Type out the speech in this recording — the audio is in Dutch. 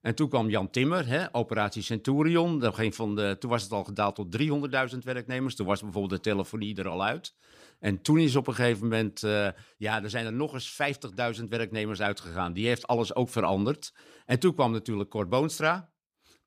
En toen kwam Jan Timmer, hè, operatie Centurion. Ging van de, toen was het al gedaald tot 300.000 werknemers. Toen was bijvoorbeeld de telefonie er al uit. En toen is op een gegeven moment, uh, ja, er zijn er nog eens 50.000 werknemers uitgegaan. Die heeft alles ook veranderd. En toen kwam natuurlijk Kort Boonstra.